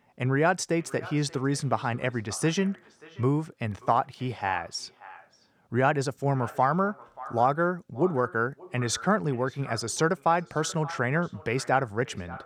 and Riyadh states that he is the reason behind every decision, move, and thought he has. Riyadh is a former farmer logger, woodworker, and is currently working as a certified personal trainer based out of Richmond.